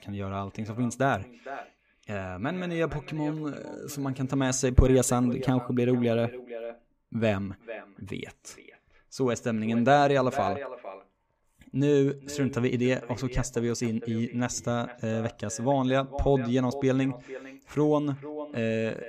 kan göra allting som finns där. Men med nya Pokémon som man kan ta med sig på resan, det kanske blir roligare. Vem vet? Så är stämningen där i alla fall. Nu struntar vi i det och så kastar vi oss in i nästa veckas vanliga podd-genomspelning. Från